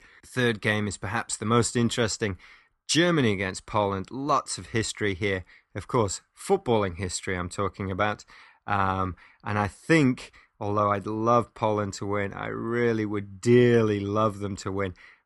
Third game is perhaps the most interesting Germany against Poland. Lots of history here. Of course, footballing history I'm talking about. Um, and I think, although I'd love Poland to win, I really would dearly love them to win.